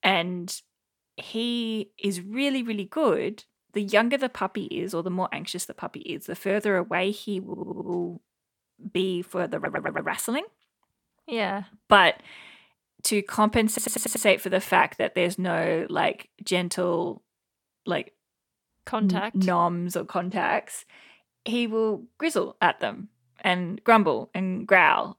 And he is really, really good. The younger the puppy is or the more anxious the puppy is, the further away he will be for the wrestling. Yeah. But. To compensate for the fact that there's no like gentle, like contact n- noms or contacts, he will grizzle at them and grumble and growl